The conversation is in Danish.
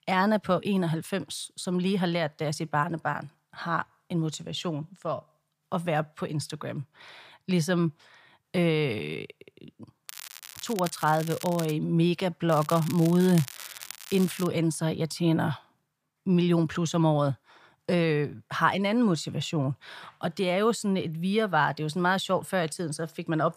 Erna på 91, som lige har lært deres i barnebarn, har en motivation for at være på Instagram. Ligesom. Øh, 32 årige mega-blogger, mode-influencer, jeg tjener million plus om året, øh, har en anden motivation. Og det er jo sådan et virvare. Det er jo sådan meget sjovt. Før i tiden, så fik man